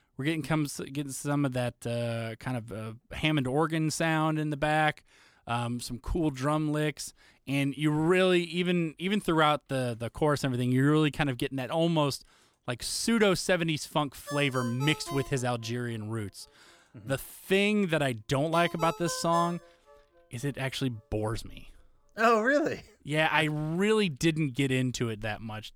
we're getting comes getting some of that uh, kind of uh, Hammond organ sound in the back. Um, some cool drum licks. And you really, even even throughout the, the chorus and everything, you're really kind of getting that almost like pseudo 70s funk flavor mixed with his Algerian roots. Mm-hmm. The thing that I don't like about this song is it actually bores me. Oh, really? Yeah, I really didn't get into it that much.